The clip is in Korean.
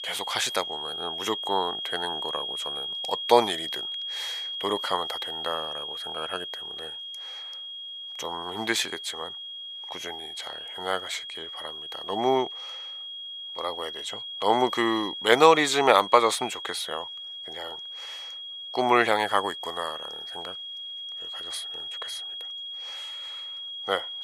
계속 하시다 보면은 무조건 되는 거라고 저는 어떤 일이든 노력하면 다 된다라고 생각을 하기 때문에 좀 힘드시겠지만 꾸준히 잘 해나가시길 바랍니다. 너무 뭐라고 해야 되죠? 너무 그 매너리즘에 안 빠졌으면 좋겠어요. 그냥 꿈을 향해 가고 있구나라는 생각을 가졌으면 좋겠습니다. 네,